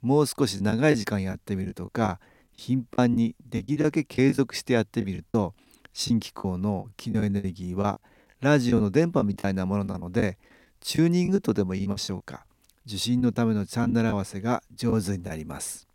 もう少し長い時間やってみるとか頻繁にできるだけ継続してやってみると新機構の機能エネルギーはラジオの電波みたいなものなのでチューニングとでも言いましょうか受信のためのチャンネル合わせが上手になります